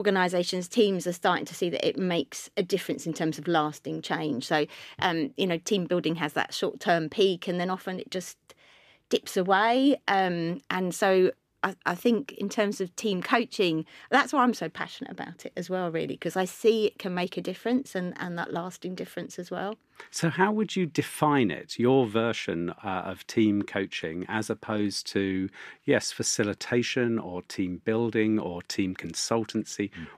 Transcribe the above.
teams are starting to see that it makes a difference in terms of lasting change so um you know team building has that short term peak and then often it just dips away um and so I think, in terms of team coaching, that's why I'm so passionate about it as well, really, because I see it can make a difference and, and that lasting difference as well. So how would you define it, your version uh, of team coaching as opposed to yes, facilitation or team building or team consultancy